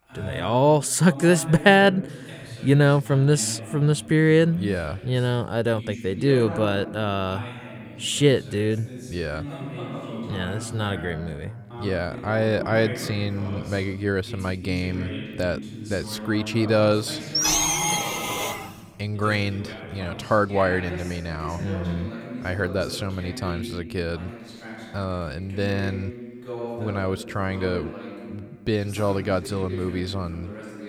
do they all suck this bad you know from this from this period yeah you know i don't think they do but uh shit dude yeah yeah this is not a great movie yeah i i had seen mega in my game that that screechy does Ingrained, you know, it's hardwired into me now. Mm-hmm. I heard that so many times as a kid, uh, and then when I was trying to binge all the Godzilla movies on